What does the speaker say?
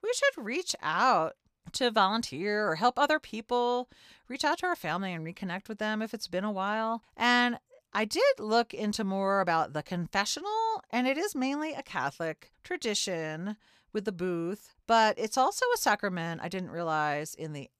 we should reach out to volunteer or help other people reach out to our family and reconnect with them if it's been a while and i did look into more about the confessional and it is mainly a catholic tradition with the booth but it's also a sacrament i didn't realize in the